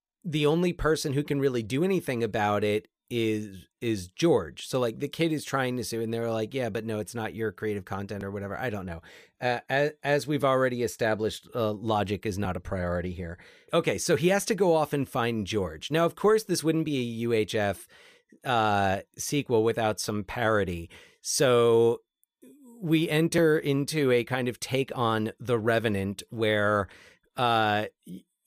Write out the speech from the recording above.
the only person who can really do anything about it is is George. So like the kid is trying to sue, and they're like, yeah, but no, it's not your creative content or whatever. I don't know. Uh, as as we've already established, uh, logic is not a priority here. Okay, so he has to go off and find George. Now, of course, this wouldn't be a UHF uh sequel without some parody so we enter into a kind of take on the revenant where uh